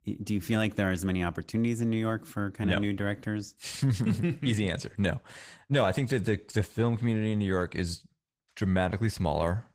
do you feel like there are as many opportunities in New York for kind of yep. new directors? Easy answer. No. No, I think that the the film community in New York is dramatically smaller.